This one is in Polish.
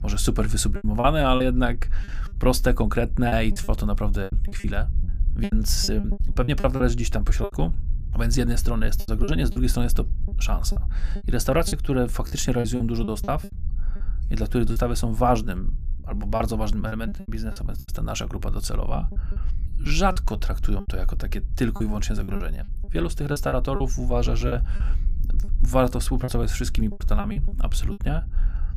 może super wysublimowane, ale jednak proste, konkretne i trwa to naprawdę chwilę. Więc pewnie prawda leży gdzieś tam pośrodku, a więc z jednej strony jest to zagrożenie, z drugiej strony jest to szansa. I restauracje, które faktycznie realizują dużo dostaw i dla których dostawy są ważnym albo bardzo ważnym elementem biznesu, więc to jest ta nasza grupa docelowa, Rzadko traktują to jako takie tylko i wyłącznie zagrożenie. Wielu z tych restauratorów uważa, że warto współpracować z wszystkimi portalami, absolutnie,